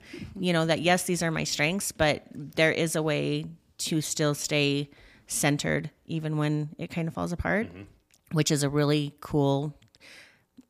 you know, that yes, these are my strengths, but there is a way to still stay centered even when it kind of falls apart, mm-hmm. which is a really cool